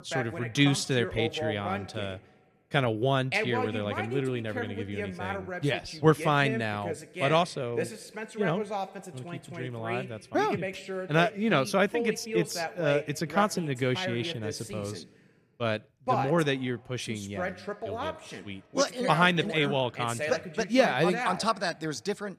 sort of reduced their Patreon to kind of one tier where they're like, I'm literally never going to give you anything. Yes, we're fine now. But also, you know, you want to keep the dream alive. That's fine yeah. too. And I, you know, so I think it's it's uh, it's a constant negotiation, I suppose, but the more that you're pushing yeah you'll get a sweet well, and, behind and, the paywall and, and, content but but yeah I on, think. on top of that there's different